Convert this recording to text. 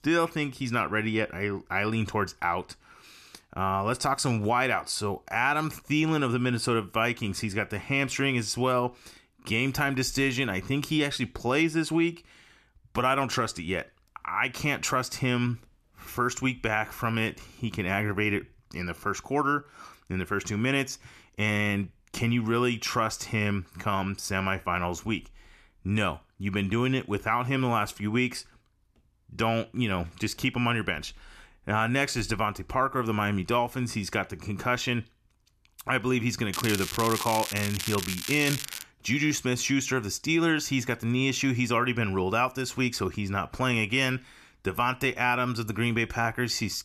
think he's not ready yet i, I lean towards out uh, let's talk some wideouts. So Adam Thielen of the Minnesota Vikings, he's got the hamstring as well. Game time decision. I think he actually plays this week, but I don't trust it yet. I can't trust him first week back from it. He can aggravate it in the first quarter, in the first two minutes. And can you really trust him come semifinals week? No. You've been doing it without him the last few weeks. Don't, you know, just keep him on your bench. Uh, next is Devonte Parker of the Miami Dolphins. He's got the concussion. I believe he's going to clear the protocol and he'll be in. Juju Smith-Schuster of the Steelers. He's got the knee issue. He's already been ruled out this week, so he's not playing again. Devonte Adams of the Green Bay Packers. He's